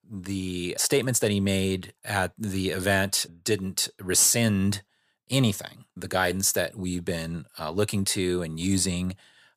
the statements that he made at the event didn't rescind anything the guidance that we've been uh, looking to and using